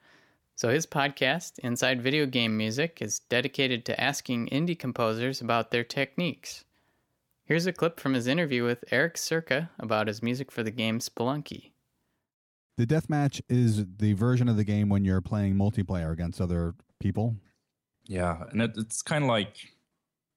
So his podcast, Inside Video Game Music, is dedicated to asking indie composers about their techniques. Here's a clip from his interview with Eric Sirka about his music for the game Spelunky. The deathmatch is the version of the game when you're playing multiplayer against other people. Yeah, and it, it's kinda like